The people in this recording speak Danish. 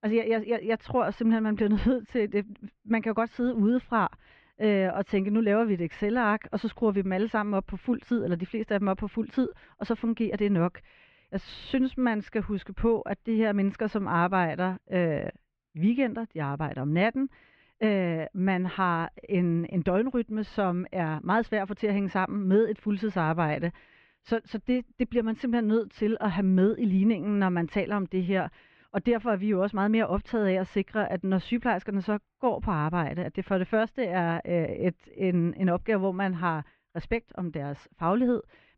Altså Jeg, jeg, jeg tror at simpelthen, man bliver nødt til... Det. Man kan jo godt sidde udefra øh, og tænke, nu laver vi et Excel-ark, og så skruer vi dem alle sammen op på fuld tid, eller de fleste af dem op på fuld tid, og så fungerer det nok. Jeg synes, man skal huske på, at de her mennesker, som arbejder... Øh, Weekender, de arbejder om natten, man har en, en døgnrytme, som er meget svær at få til at hænge sammen med et fuldtidsarbejde. Så, så det, det bliver man simpelthen nødt til at have med i ligningen, når man taler om det her. Og derfor er vi jo også meget mere optaget af at sikre, at når sygeplejerskerne så går på arbejde, at det for det første er et, en, en opgave, hvor man har respekt om deres faglighed,